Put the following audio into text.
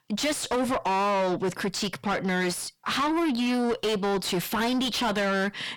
just overall with critique partners how are you able to find each other